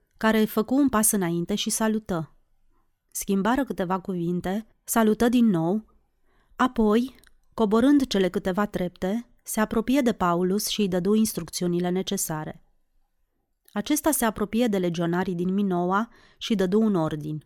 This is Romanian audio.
care îi făcu un pas înainte și salută. Schimbară câteva cuvinte, salută din nou, apoi, coborând cele câteva trepte, se apropie de Paulus și îi dădu instrucțiunile necesare. Acesta se apropie de legionarii din Minoa și îi dădu un ordin.